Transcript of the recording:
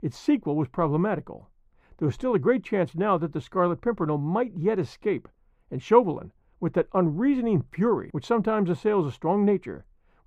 Its sequel was problematical. There was still a great chance now that the Scarlet Pimpernel might yet escape, and Chauvelin, with that unreasoning fury which sometimes assails a strong nature,